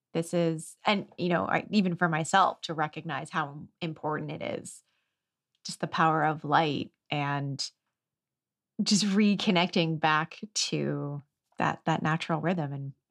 this is, and you know, I, even for myself to recognize how important it is just the power of light and just reconnecting back to that, that natural rhythm and